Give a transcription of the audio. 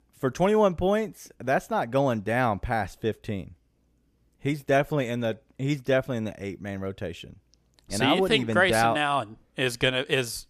For twenty one points, that's not going down past fifteen. He's definitely in the he's definitely in the eight man rotation. And so you I think even Grayson now is gonna is